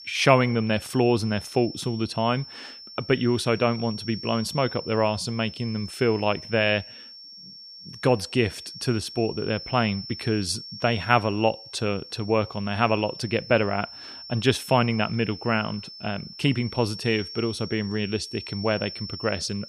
showing them their flaws and their faults all the time, but you also don't want to be blowing smoke up their ass and making them feel like they're, God's gift to the sport that they're playing because they have a lot to to work on. They have a lot to get better at, and just finding that middle ground, um, keeping positive, but also being realistic and where they can progress and